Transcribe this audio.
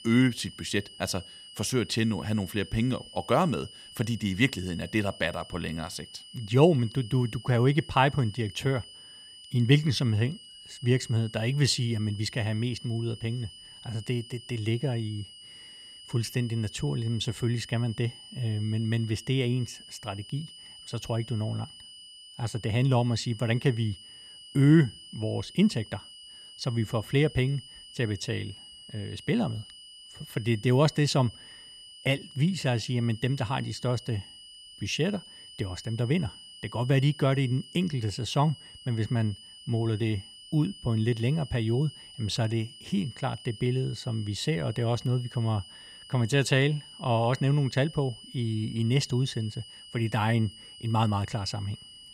øge sit budget. Altså forsøge at tjene have nogle flere penge at gøre med. Fordi det i virkeligheden er det, der batter på længere sigt. Jo, men du, du, du kan jo ikke pege på en direktør i en hvilken som helst virksomhed, der ikke vil sige, at vi skal have mest muligt af pengene. Altså det, det, det, ligger i fuldstændig naturligt. Men selvfølgelig skal man det. Men, men hvis det er ens strategi, så tror jeg ikke, du når langt. Altså det handler om at sige, hvordan kan vi... Øge vores indtægter, så vi får flere penge til at betale øh, spillere med. For, for det, det er jo også det, som alt viser at siger, at dem, der har de største budgetter, det er også dem, der vinder. Det kan godt være, at de ikke gør det i den enkelte sæson, men hvis man måler det ud på en lidt længere periode, jamen, så er det helt klart det billede, som vi ser, og det er også noget, vi kommer, kommer til at tale, og også nævne nogle tal på i, i næste udsendelse, fordi der er en, en meget, meget klar sammenhæng.